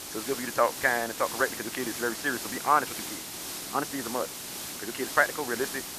So, it's good for you to talk kind and talk correctly because your kid is very serious. So, be honest with your kid. Honesty is a must because your kid is practical, realistic.